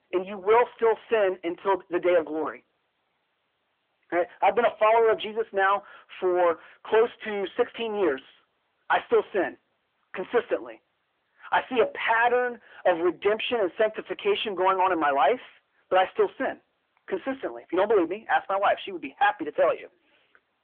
and you will still sin until the day of glory right i've been a follower of jesus now for close to 16 years i still sin consistently I see a pattern of redemption and sanctification going on in my life, but I still sin consistently. If you don't believe me, ask my wife. She would be happy to tell you.